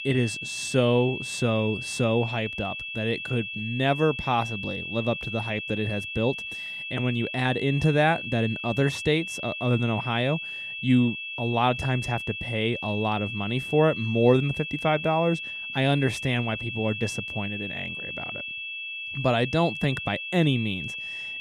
it is so, so, so hyped up that it could never possibly live up to the hype that it has built. And when you add into that, that in other states uh, other than Ohio, you a lot of times have to pay a lot of money for it, more than the $55, I understand why people are disappointed and angry about it. But I don't think by any means